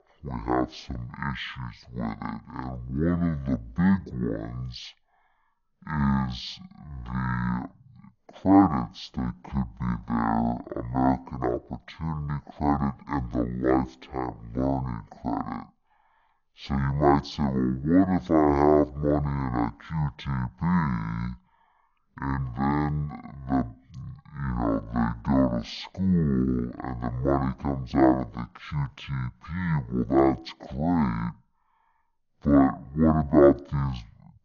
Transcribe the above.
we have some issues with it and one of the big ones is the credits that could be there american opportunity credit and the lifetime learning credit so you might say, well, what if I have money in a QTP and then the you know they go to school and the money comes out of the QTP? Well, that's great. But what about these